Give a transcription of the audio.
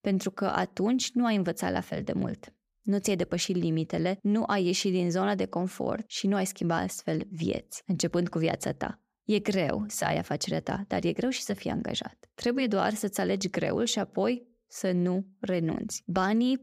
pentru că atunci nu ai învățat la fel de mult. Nu ți-ai depășit limitele, nu ai ieșit din zona de confort și nu ai schimbat astfel vieți, începând cu viața ta. E greu să ai afacerea ta, dar e greu și să fii angajat. Trebuie doar să-ți alegi greul și apoi să nu renunți. Banii